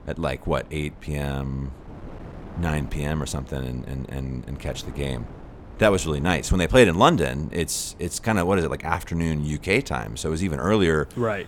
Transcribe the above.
at like what eight PM, nine PM or something and, and and and catch the game. That was really nice. When they played in London, it's it's kinda what is it, like afternoon UK time. So it was even earlier.